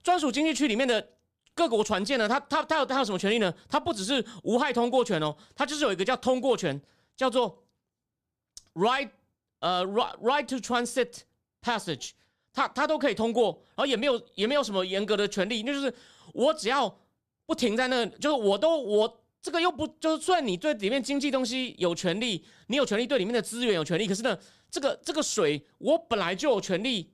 专属经济区里面的各国船舰呢，它它它有它有什么权利呢？它不只是无害通过权哦，它就是有一个叫通过权，叫做 right，、uh, 呃，right right to transit passage，它它都可以通过，然后也没有也没有什么严格的权利，那就是我只要不停在那，就是我都我。这个又不就是算你对里面经济东西有权利，你有权利对里面的资源有权利，可是呢，这个这个水我本来就有权利